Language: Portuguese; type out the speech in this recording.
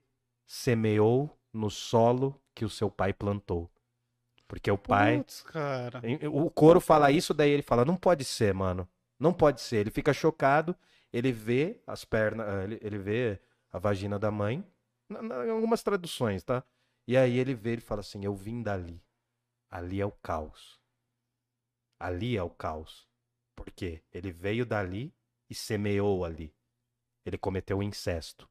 semeou no solo que o seu pai plantou porque o pai, Putz, cara. o coro Putz, fala cara. isso, daí ele fala, não pode ser, mano, não pode ser. Ele fica chocado, ele vê as pernas, ele vê a vagina da mãe, em algumas traduções, tá? E aí ele vê, ele fala assim, eu vim dali, ali é o caos, ali é o caos, porque ele veio dali e semeou ali, ele cometeu um incesto.